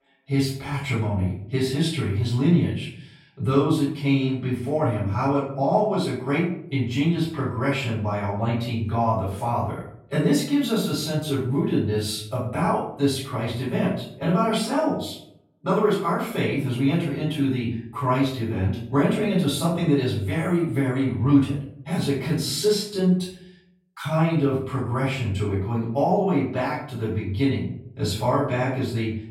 his patrimony, his history, his lineage, those that came before him, how it all was a great, ingenious progression by Almighty God the Father. And this gives us a sense of rootedness about this Christ event and about ourselves. In other words, our faith, as we enter into the Christ event, we're entering into something that is very, very rooted, has a consistent kind of progression to it, going all the way back to the beginning, as far back as the